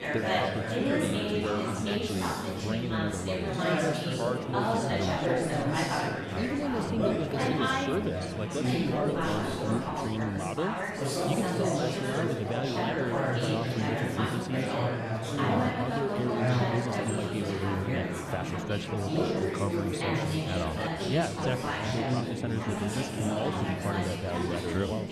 there's opportunity to where we can actually bring in another level of service, charge more, get better results. Uh, Even in a single like a single service, like let's say you are a large group training model, you can still mess around with a value ladder by offering different frequencies. Or other areas of the business that you might be able to layer in: fascial stretch therapy, recovery sessions. add-ons. Uh, yeah, exactly. Other mm-hmm. profit centers in the business can also be part of that value ladder True. as well.